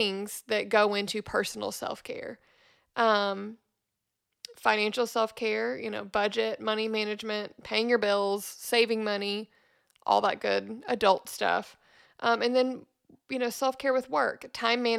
that go into personal self-care um, financial self-care you know budget money management paying your bills saving money all that good adult stuff um, and then you know self-care with work time